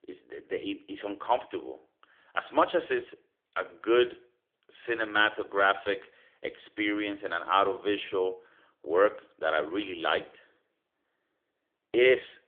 It's uncomfortable. As much as it's a good cinematographic experience and an audiovisual work that I really liked, it is